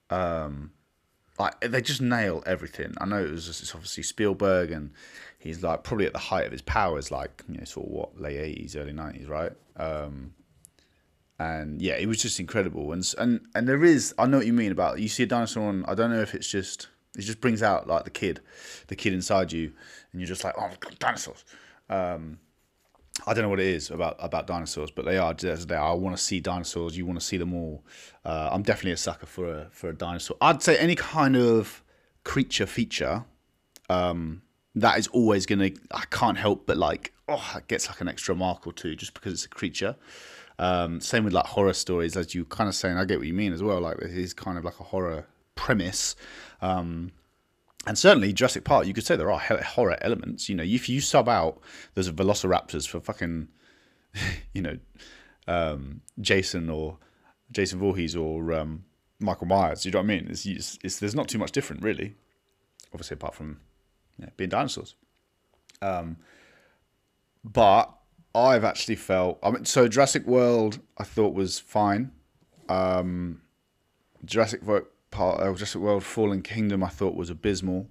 like they just nail everything i know it was just, it's obviously spielberg and he's like probably at the height of his powers like you know sort of what late 80s early 90s right um and yeah it was just incredible and, and and there is i know what you mean about you see a dinosaur on i don't know if it's just it just brings out like the kid the kid inside you and you're just like oh dinosaurs um, i don't know what it is about, about dinosaurs but they are, just, they are i want to see dinosaurs you want to see them all uh, i'm definitely a sucker for a for a dinosaur i'd say any kind of creature feature um, that is always gonna i can't help but like oh it gets like an extra mark or two just because it's a creature um, same with like horror stories, as you kind of saying, I get what you mean as well, like it's kind of like a horror premise, um, and certainly Jurassic Park, you could say there are he- horror elements, you know, if you sub out, there's a velociraptors for fucking, you know, um, Jason or Jason Voorhees, or um, Michael Myers, you know what I mean, it's, it's, it's, there's not too much different really, obviously apart from you know, being dinosaurs, um, but, I've actually felt, I mean, so Jurassic World, I thought was fine. Um, Jurassic World, part, uh, Jurassic World Fallen Kingdom, I thought was abysmal.